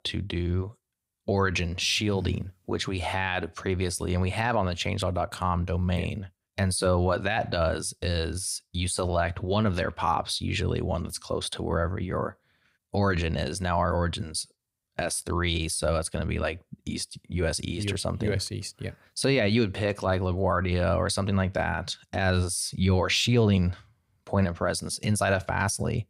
to do origin shielding, which we had previously and we have on the changelog.com domain. Yeah. And so what that does is you select one of their pops, usually one that's close to wherever your origin is. Now our origin's S3, so it's going to be like East, US East U- or something. US East, yeah. So yeah, you would pick like LaGuardia or something like that as your shielding point of presence inside of Fastly